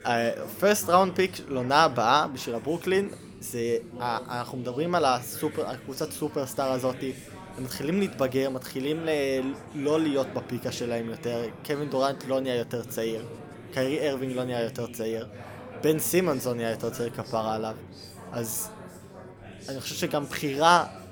פרסט ראונד פיק, לונה הבאה בשביל הברוקלין, זה אה, אנחנו מדברים על הסופר, הקבוצת סופרסטאר הזאתי. הם מתחילים להתבגר, מתחילים ל- לא להיות בפיקה שלהם יותר, קווין דורנט לא נהיה יותר צעיר, קיירי ארווינג לא נהיה יותר צעיר, בן סימנס לא נהיה יותר צעיר כפרה עליו, אז אני חושב שגם בחירה